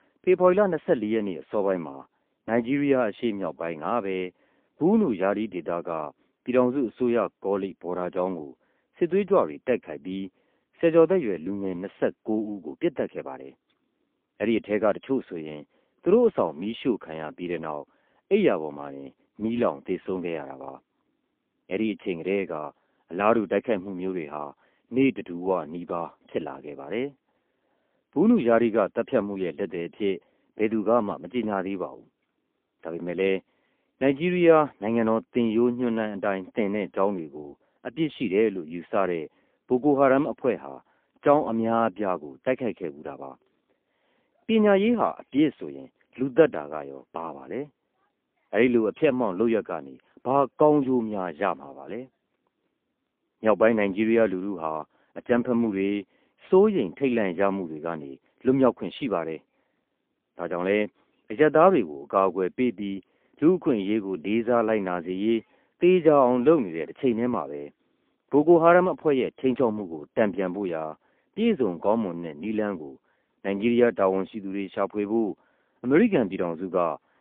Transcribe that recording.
ဖေဖော်ဝါရီလ24ရက်နေ့အစောပိုင်းမှာနိုင်ဂျီးရီးယားအရှေ့မြောက်ပိုင်းကဘူးနူရာဒီဒေတာကပြုံစုအစိုးရဂေါ်လီဘော်ဒါဂျောင်းကိုစစ်သွေးကြွတွေတိုက်ခိုက်ပြီးဆယ်ကျော်သက်ွယ်လူငယ်29ဦးကိုပြတ်တက်ခဲ့ပါတယ်။အဲ့ဒီအထက်ကတချို့ဆိုရင်သူတို့အဆောင်မီးရှို့ခံရပြီးတဲ့နောက်အိယာဘော်မာတွင်မီးလောင်တေဆုံးခဲ့ရတာပါ။အဲ့ဒီအချိန်ကလေးကအလားတူတိုက်ခိုက်မှုမျိုးတွေဟာနေတူဝနီပါဖြစ်လာခဲ့ပါတယ်။ဘူးနူယာရီကတက်ဖြတ်မှုရဲ့လက်တယ်ဖြစ်ဘယ်သူ့ကမှမကြည့်ညာသေးပါဘူး။ဒါပေမဲ့လည်း Nigeria နိုင်ငံတော်တင်ယူညွံ့နှံ့အတိုင်းတင်တဲ့ចောင်းတွေကိုအပြစ်ရှိတယ်လို့ယူဆတဲ့ဘိုကိုဟာရမ်အဖွဲဟာចောင်းအများအပြားကိုတိုက်ခိုက်ခဲ့ပူတာပါပညာရေးဟာအပြစ်ဆိုရင်လူတတ်တာကရောဘာပါလဲအဲဒီလူအဖက်မှောင်းလိုရွက်ကနေဘာကောင်းချိုးများရမှာပါလဲမြောက်ပိုင်း Nigeria လူစုဟာအကြမ်းဖက်မှုတွေစိုးရိမ်ထိတ်လန့်ရမှုတွေကနေလူမြောက်ခွင့်ရှိပါတယ်ဒါကြောင့်လဲအရတားတွေကိုအကာအကွယ်ပေးပြီးလူအုပ်ခွင်းကြီးကိုဒေဇာလိုက်နာစီသေကြအောင်လုပ်နေတဲ့တချိန်ထဲမှာပဲဘူโกဟာရမ်အဖွဲ့ရဲ့ထိန်းချုပ်မှုကိုတံပြန်ဖို့ရာပြည်စုံကောမွန်နဲ့နီလန်းကိုနိုင်ဂျီးရီးယားတာဝန်ရှိသူတွေရှာဖွေမှုအမေရိကန်ပြည်ထောင်စုကအ